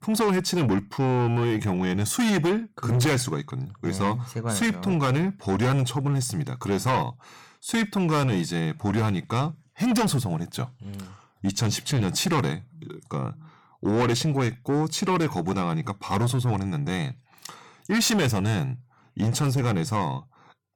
풍속을 해치는 물품의 경우에는 수입을 그래. 금지할 수가 있거든요. 그래서 네, 수입통관을 보류하는 처분을 했습니다. 그래서 수입통관을 이제 보류하니까 행정 소송을 했죠. 네. 2017년 7월에 그러니까 5월에 신고했고 7월에 거부당하니까 바로 소송을 했는데 1심에서는 인천 세관에서